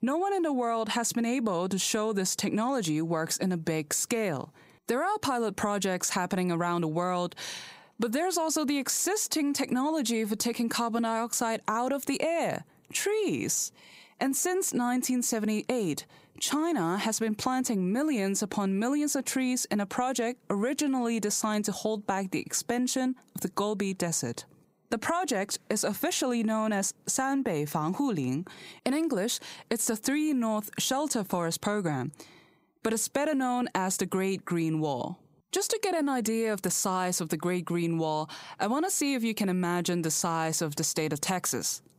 No one in the world has been able to show this technology works in a big scale. There are pilot projects happening around the world, but there's also the existing technology for taking carbon dioxide out of the air trees. And since 1978, China has been planting millions upon millions of trees in a project originally designed to hold back the expansion of the Gobi Desert. The project is officially known as Sanbei Fanghuling. In English, it's the Three North Shelter Forest Program. But it's better known as the Great Green Wall. Just to get an idea of the size of the Great Green Wall, I want to see if you can imagine the size of the state of Texas.